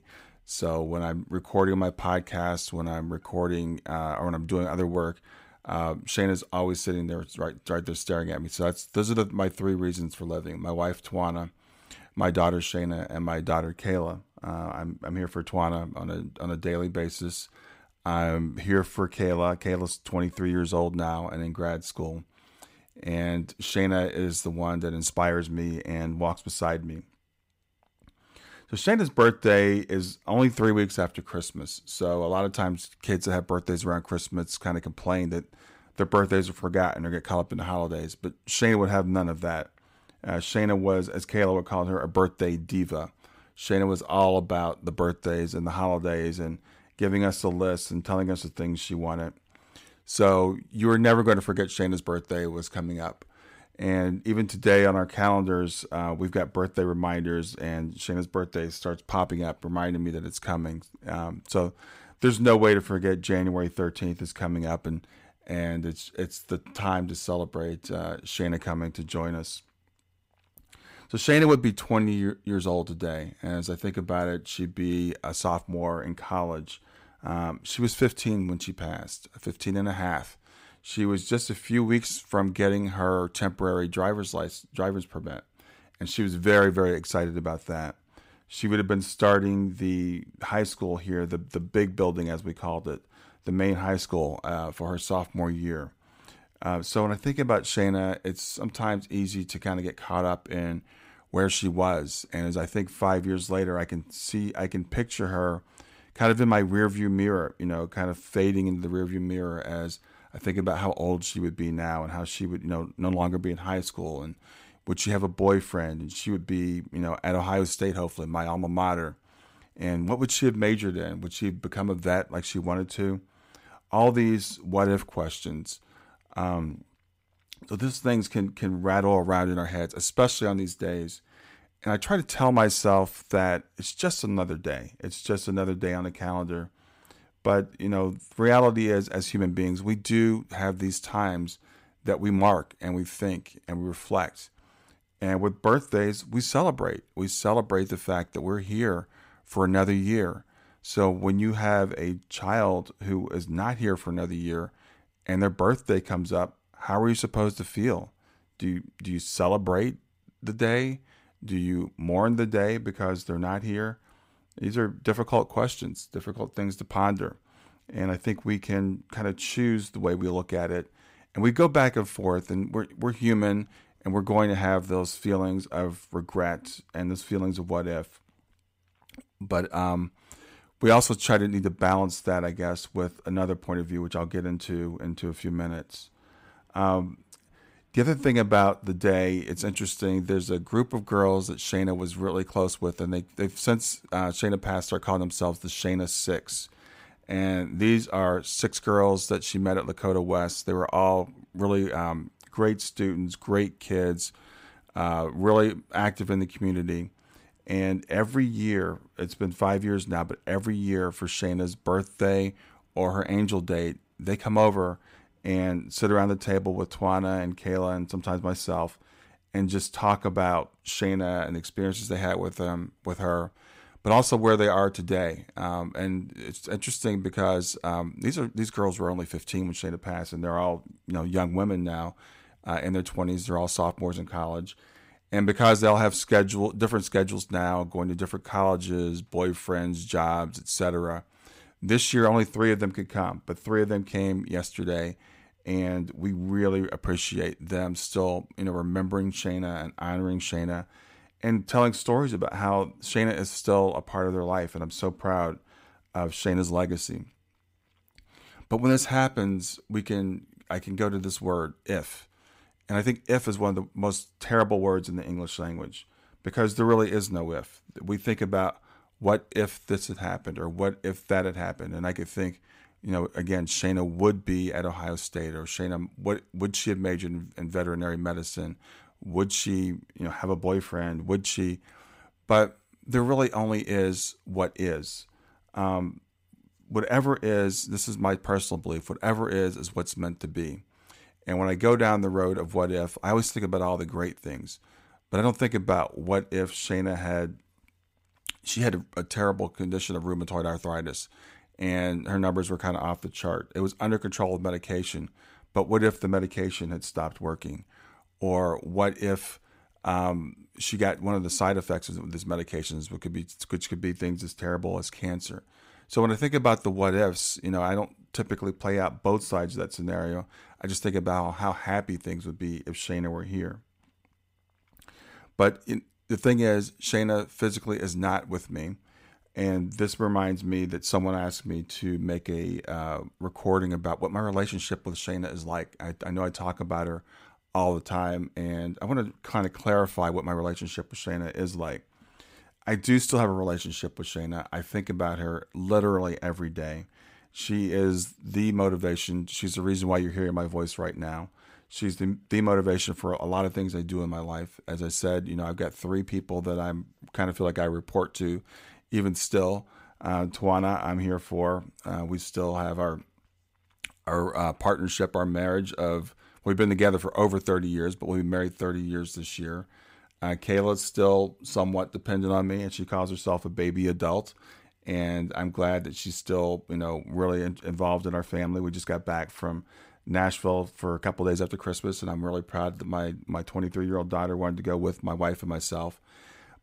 So when I'm recording my podcast, when I'm recording, uh, or when I'm doing other work, uh, Shana always sitting there, right, right there, staring at me. So that's those are the, my three reasons for living: my wife Tuana my daughter Shana, and my daughter Kayla. Uh, I'm, I'm here for Tuana on a on a daily basis. I'm here for Kayla. Kayla's 23 years old now and in grad school, and Shayna is the one that inspires me and walks beside me. So Shayna's birthday is only three weeks after Christmas. So a lot of times, kids that have birthdays around Christmas kind of complain that their birthdays are forgotten or get caught up in the holidays. But Shayna would have none of that. Uh, Shayna was, as Kayla would call her, a birthday diva. Shayna was all about the birthdays and the holidays and Giving us the list and telling us the things she wanted, so you are never going to forget. Shayna's birthday was coming up, and even today on our calendars, uh, we've got birthday reminders, and Shayna's birthday starts popping up, reminding me that it's coming. Um, so there's no way to forget. January thirteenth is coming up, and and it's it's the time to celebrate uh, Shana coming to join us. So Shana would be 20 years old today. And as I think about it, she'd be a sophomore in college. Um, she was 15 when she passed, 15 and a half. She was just a few weeks from getting her temporary driver's license, driver's permit. And she was very, very excited about that. She would have been starting the high school here, the, the big building, as we called it, the main high school uh, for her sophomore year. Uh, so, when I think about Shana, it's sometimes easy to kind of get caught up in where she was. And as I think five years later, I can see, I can picture her kind of in my rearview mirror, you know, kind of fading into the rearview mirror as I think about how old she would be now and how she would, you know, no longer be in high school. And would she have a boyfriend? And she would be, you know, at Ohio State, hopefully, my alma mater. And what would she have majored in? Would she become a vet like she wanted to? All these what if questions. Um so these things can can rattle around in our heads especially on these days and I try to tell myself that it's just another day it's just another day on the calendar but you know the reality is as human beings we do have these times that we mark and we think and we reflect and with birthdays we celebrate we celebrate the fact that we're here for another year so when you have a child who is not here for another year and their birthday comes up how are you supposed to feel do you do you celebrate the day do you mourn the day because they're not here these are difficult questions difficult things to ponder and i think we can kind of choose the way we look at it and we go back and forth and we're, we're human and we're going to have those feelings of regret and those feelings of what if but um we also try to need to balance that, I guess, with another point of view, which I'll get into in a few minutes. Um, the other thing about the day, it's interesting. There's a group of girls that Shana was really close with, and they, they've since uh, Shana passed, are calling themselves the Shana Six. And these are six girls that she met at Lakota West. They were all really um, great students, great kids, uh, really active in the community. And every year—it's been five years now—but every year for Shana's birthday or her angel date, they come over and sit around the table with Twana and Kayla, and sometimes myself, and just talk about Shana and the experiences they had with them, with her, but also where they are today. Um, and it's interesting because um, these are these girls were only fifteen when Shana passed, and they're all you know young women now, uh, in their twenties. They're all sophomores in college and because they'll have schedule different schedules now going to different colleges, boyfriends, jobs, etc. This year only 3 of them could come, but 3 of them came yesterday and we really appreciate them still, you know, remembering Shayna and honoring Shayna and telling stories about how Shayna is still a part of their life and I'm so proud of Shayna's legacy. But when this happens, we can I can go to this word if and I think "if" is one of the most terrible words in the English language because there really is no "if." We think about what if this had happened or what if that had happened. And I could think, you know, again, Shana would be at Ohio State or Shana, what would she have majored in, in veterinary medicine? Would she, you know, have a boyfriend? Would she? But there really only is what is. Um, whatever is, this is my personal belief. Whatever is is what's meant to be. And when I go down the road of what if, I always think about all the great things, but I don't think about what if Shana had, she had a, a terrible condition of rheumatoid arthritis, and her numbers were kind of off the chart. It was under control of medication, but what if the medication had stopped working, or what if um, she got one of the side effects of these medications, which could be which could be things as terrible as cancer. So, when I think about the what ifs, you know, I don't typically play out both sides of that scenario. I just think about how happy things would be if Shayna were here. But in, the thing is, Shayna physically is not with me. And this reminds me that someone asked me to make a uh, recording about what my relationship with Shayna is like. I, I know I talk about her all the time, and I want to kind of clarify what my relationship with Shayna is like i do still have a relationship with shayna i think about her literally every day she is the motivation she's the reason why you're hearing my voice right now she's the the motivation for a lot of things i do in my life as i said you know i've got three people that i kind of feel like i report to even still uh, tuana i'm here for uh, we still have our our uh, partnership our marriage of we've been together for over 30 years but we've we'll been married 30 years this year uh, Kayla's still somewhat dependent on me, and she calls herself a baby adult. And I'm glad that she's still, you know, really in- involved in our family. We just got back from Nashville for a couple of days after Christmas, and I'm really proud that my 23 year old daughter wanted to go with my wife and myself.